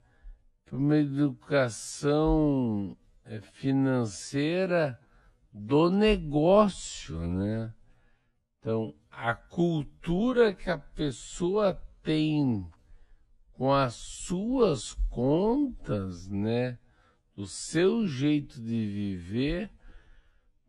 para uma educação financeira do negócio, né? Então, a cultura que a pessoa tem com as suas contas, né, do seu jeito de viver,